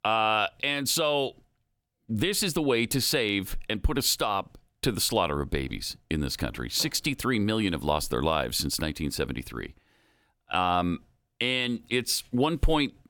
and so this is the way to save and put a stop to the slaughter of babies in this country. Sixty-three million have lost their lives since 1973, um, and it's one